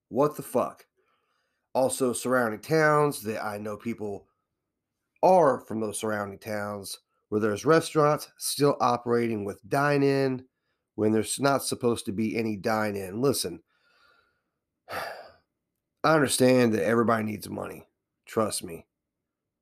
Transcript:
What the fuck? Also, surrounding towns that I know people are from those surrounding towns where there's restaurants still operating with dine in when there's not supposed to be any dine in. Listen, I understand that everybody needs money. Trust me.